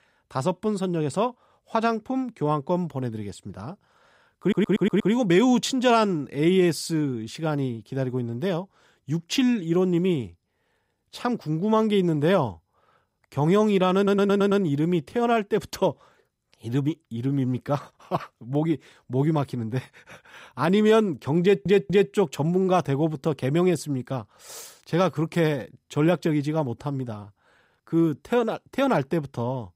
다섯 분 선정해서 화장품 교환권 보내 드리겠습니다. 그리고 매우 친절한 AS 시간이 기다리고 있는데요. 671호 님이 참 궁금한 게 있는데요. 경영이라는 이름이 태어날 때부터 이름이, 이름입니까? 목이, 목이 막히는데. 아니면 경제 쪽 전문가 되고부터 개명했습니까? 제가 그렇게 전략적이지가 못합니다. 그, 태어날, 태어날 때부터,